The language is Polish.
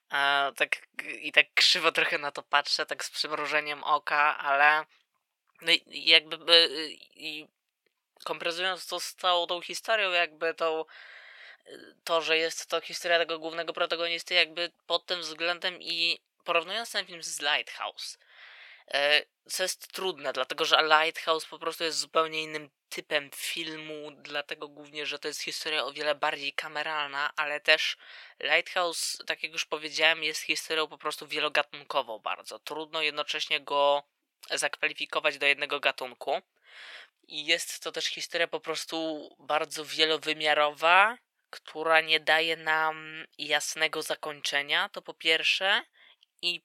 A, tak... i tak krzywo trochę na to patrzę, tak z przymrużeniem oka, ale no i jakby I komprezując to z całą tą, tą historią, jakby tą... To, że jest to historia tego głównego protagonisty, jakby pod tym względem i porównując ten film z Lighthouse, to jest trudne, dlatego że Lighthouse po prostu jest zupełnie innym typem filmu. Dlatego głównie, że to jest historia o wiele bardziej kameralna, ale też Lighthouse, tak jak już powiedziałem, jest historią po prostu wielogatunkową bardzo. Trudno jednocześnie go zakwalifikować do jednego gatunku. I jest to też historia po prostu bardzo wielowymiarowa która nie daje nam jasnego zakończenia, to po pierwsze, i